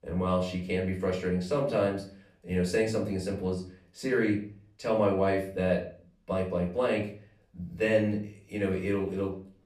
and while she can be frustrating sometimes, you know, saying something as simple as Siri, tell my wife that blank blank blank, then you know it'll it'll